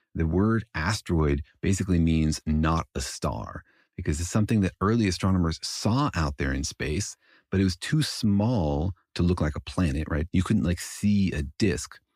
The word asteroid basically means not a star because it's something that early astronomers saw out there in space but it was too small to look like a planet right you couldn't like see a disk